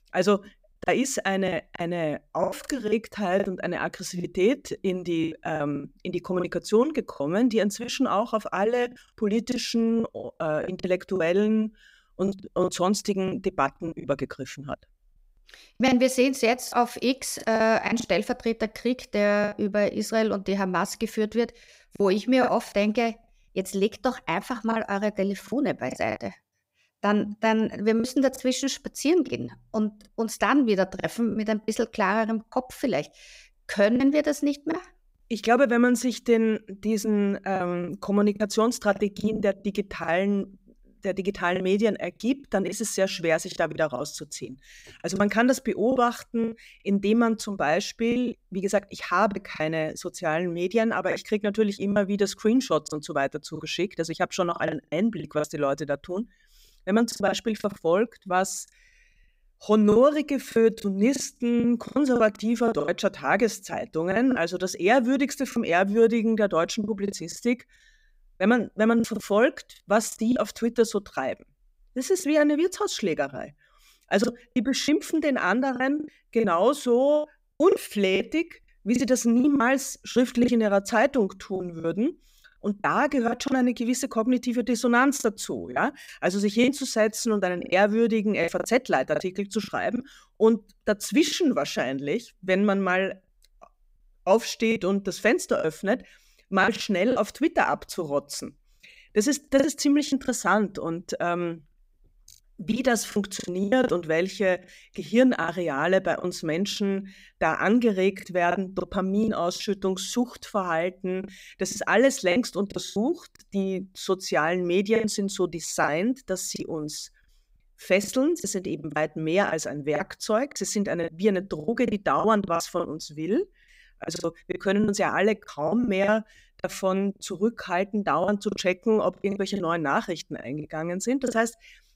Also da ist eine, eine Aufgeregtheit und eine Aggressivität in die, ähm, in die Kommunikation gekommen, die inzwischen auch auf alle politischen, äh, intellektuellen und, und sonstigen Debatten übergegriffen hat. Ich meine, wir sehen es jetzt auf X, äh, ein Stellvertreterkrieg, der über Israel und die Hamas geführt wird, wo ich mir oft denke, jetzt legt doch einfach mal eure Telefone beiseite dann, dann wir müssen wir dazwischen spazieren gehen und uns dann wieder treffen mit ein bisschen klarerem Kopf vielleicht. Können wir das nicht mehr? Ich glaube, wenn man sich den, diesen ähm, Kommunikationsstrategien der digitalen, der digitalen Medien ergibt, dann ist es sehr schwer, sich da wieder rauszuziehen. Also man kann das beobachten, indem man zum Beispiel, wie gesagt, ich habe keine sozialen Medien, aber ich kriege natürlich immer wieder Screenshots und so weiter zugeschickt. Also ich habe schon noch einen Einblick, was die Leute da tun. Wenn man zum Beispiel verfolgt, was honorige Fötunisten konservativer deutscher Tageszeitungen, also das Ehrwürdigste vom Ehrwürdigen der deutschen Publizistik, wenn man, wenn man verfolgt, was die auf Twitter so treiben. Das ist wie eine Wirtshausschlägerei. Also die beschimpfen den anderen genauso unflätig, wie sie das niemals schriftlich in ihrer Zeitung tun würden. Und da gehört schon eine gewisse kognitive Dissonanz dazu, ja. Also sich hinzusetzen und einen ehrwürdigen FAZ-Leitartikel zu schreiben. Und dazwischen wahrscheinlich, wenn man mal aufsteht und das Fenster öffnet, mal schnell auf Twitter abzurotzen. Das ist, das ist ziemlich interessant und ähm wie das funktioniert und welche Gehirnareale bei uns Menschen da angeregt werden, Dopaminausschüttung, Suchtverhalten, das ist alles längst untersucht. Die sozialen Medien sind so designt, dass sie uns fesseln. Sie sind eben weit mehr als ein Werkzeug. Sie sind eine, wie eine Droge, die dauernd was von uns will. Also wir können uns ja alle kaum mehr davon zurückhalten, dauernd zu checken, ob irgendwelche neuen Nachrichten eingegangen sind. Das heißt,